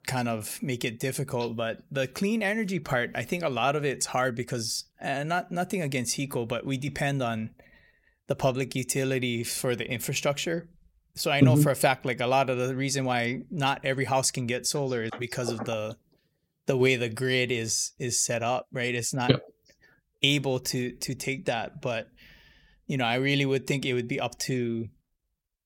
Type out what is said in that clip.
kind of make it difficult but the clean energy part i think a lot of it's hard because and not nothing against heco but we depend on the public utility for the infrastructure so i know mm-hmm. for a fact like a lot of the reason why not every house can get solar is because of the the way the grid is is set up right it's not yep able to to take that but you know i really would think it would be up to